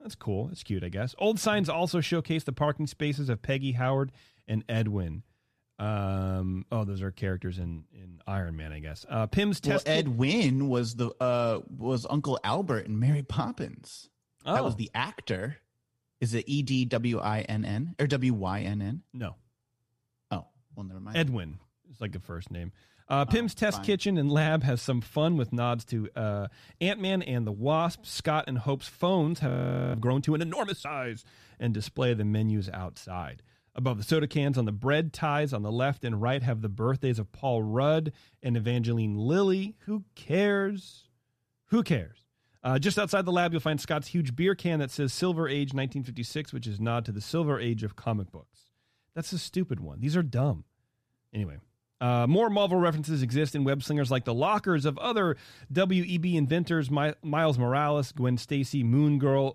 cool. That's cute, I guess. Old signs also showcase the parking spaces of Peggy Howard and Edwin. Um. Oh, those are characters in in Iron Man, I guess. Uh Pim's test. Well, Edwin was the uh was Uncle Albert and Mary Poppins. Oh. That was the actor. Is it E D W I N N or W Y N N? No. Oh well, never mind. Edwin. It's like the first name. Uh Pym's oh, test fine. kitchen and lab has some fun with nods to uh, Ant Man and the Wasp. Scott and Hope's phones have grown to an enormous size and display the menus outside. Above the soda cans, on the bread ties, on the left and right, have the birthdays of Paul Rudd and Evangeline Lilly. Who cares? Who cares? Uh, just outside the lab, you'll find Scott's huge beer can that says Silver Age 1956, which is a nod to the Silver Age of comic books. That's a stupid one. These are dumb. Anyway, uh, more Marvel references exist in Web Slingers, like the lockers of other W.E.B. inventors: My- Miles Morales, Gwen Stacy, Moon Girl,